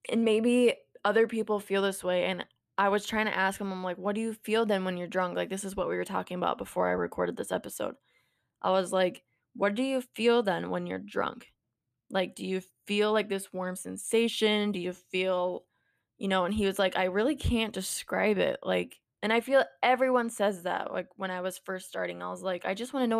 And maybe other people feel this way. And I was trying to ask him, I'm like, what do you feel then when you're drunk? Like, this is what we were talking about before I recorded this episode. I was like, what do you feel then when you're drunk? Like do you feel like this warm sensation? Do you feel you know and he was like I really can't describe it. Like and I feel everyone says that. Like when I was first starting I was like I just want to know